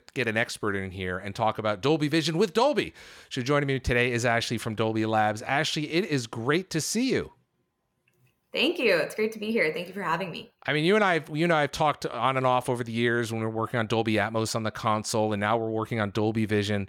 get an expert in here and talk about dolby vision with dolby so joining me today is ashley from dolby labs ashley it is great to see you Thank you. It's great to be here. Thank you for having me. I mean, you and I—you know—I've talked on and off over the years when we we're working on Dolby Atmos on the console, and now we're working on Dolby Vision.